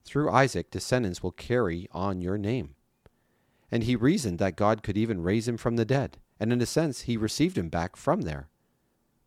Through Isaac, descendants will carry on your name. And he reasoned that God could even raise him from the dead, and in a sense, he received him back from there.